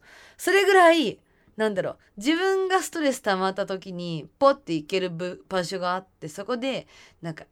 。それぐらいなんだろう自分がストレス溜まった時にポッて行ける場所があってそこでなんか